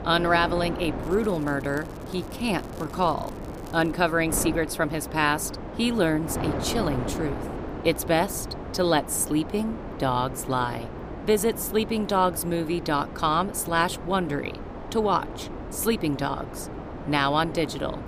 unraveling a brutal murder he can't recall. Uncovering secrets from his past, he learns a chilling truth. It's best to let sleeping dogs lie. Visit sleepingdogsmovie.com slash wondery to watch. Sleeping Dogs. Now on digital.